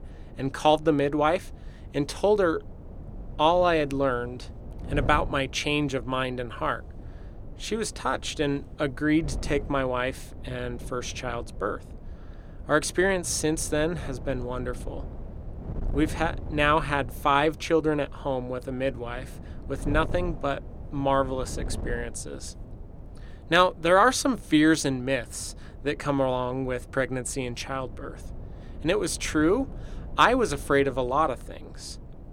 and called the midwife and told her all I had learned and about my change of mind and heart. She was touched and agreed to take my wife and first child's birth. Our experience since then has been wonderful. We've now had five children at home with a midwife with nothing but marvelous experiences. Now, there are some fears and myths that come along with pregnancy and childbirth. And it was true, I was afraid of a lot of things.